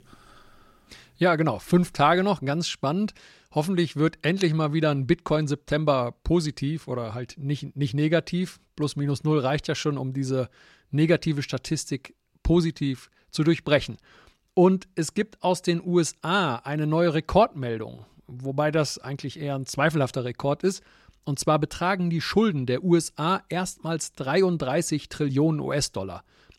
Ja, genau. Fünf Tage noch. Ganz spannend. Hoffentlich wird endlich mal wieder ein Bitcoin-September positiv oder halt nicht, nicht negativ. Plus, minus null reicht ja schon, um diese negative Statistik positiv zu durchbrechen. Und es gibt aus den USA eine neue Rekordmeldung, wobei das eigentlich eher ein zweifelhafter Rekord ist. Und zwar betragen die Schulden der USA erstmals 33 Trillionen US-Dollar.